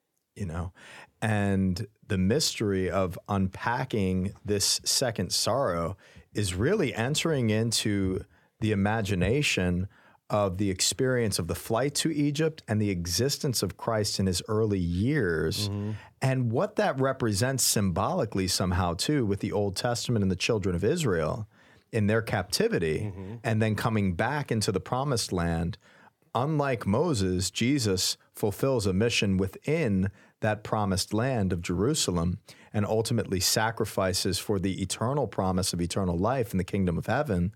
you know. And the mystery of unpacking this second sorrow is really entering into the imagination of the experience of the flight to Egypt and the existence of Christ in his early years. Mm-hmm. And what that represents symbolically, somehow, too, with the Old Testament and the children of Israel in their captivity mm-hmm. and then coming back into the promised land. Unlike Moses, Jesus fulfills a mission within. That promised land of Jerusalem and ultimately sacrifices for the eternal promise of eternal life in the kingdom of heaven.